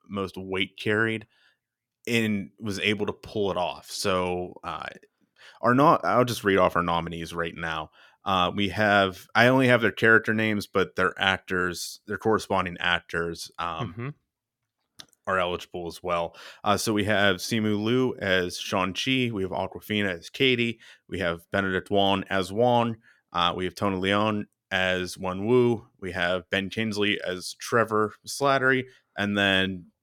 uh most weight carried and was able to pull it off so uh our not i'll just read off our nominees right now uh we have i only have their character names but their actors their corresponding actors um mm-hmm. Are eligible as well. Uh, so we have Simu Lu as Sean Chi, we have Aquafina as Katie, we have Benedict Wan as Wan, uh, we have Tony Leon as Wan Wu, we have Ben Kinsley as Trevor Slattery, and then